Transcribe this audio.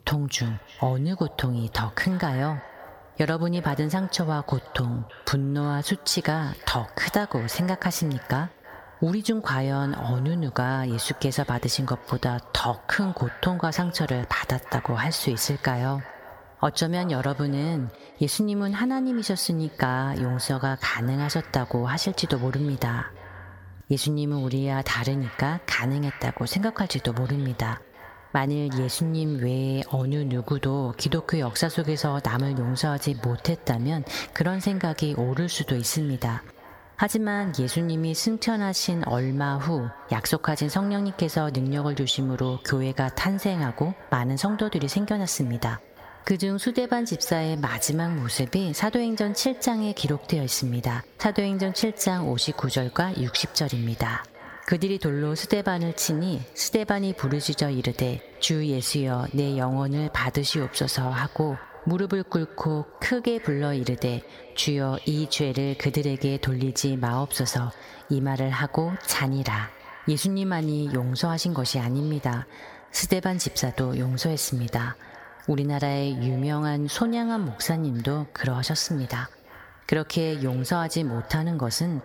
중 어느 고통이 더 큰가요? 여러분이 받은 상처와 고통, 분노와 수치가 더 크다고 생각하십니까? 우리 중 과연 어느 누가 예수께서 받으신 것보다 더큰 고통과 상처를 받았다고 할수 있을까요? 어쩌면 여러분은 예수님은 하나님이셨으니까 용서가 가능하셨다고 하실지도 모릅니다. 예수님은 우리와 다르니까 가능했다고 생각할지도 모릅니다. 만일 예수님 외에 어느 누구도 기독교 역사 속에서 남을 용서하지 못했다면 그런 생각이 오를 수도 있습니다. 하지만 예수님이 승천하신 얼마 후 약속하신 성령님께서 능력을 주심으로 교회가 탄생하고 많은 성도들이 생겨났습니다. 그중 수대반 집사의 마지막 모습이 사도행전 7장에 기록되어 있습니다. 사도행전 7장 59절과 60절입니다. 그들이 돌로 수대반을 치니 수대반이 부르시어 이르되 주 예수여 내 영혼을 받으시옵소서 하고 무릎을 꿇고 크게 불러 이르되 주여 이 죄를 그들에게 돌리지 마옵소서 이 말을 하고 잔이라. 예수님만이 용서하신 것이 아닙니다. 수대반 집사도 용서했습니다. 우리나라의 유명한 소냥한 목사님도 그러셨습니다. 그렇게 용서하지 못하는 것은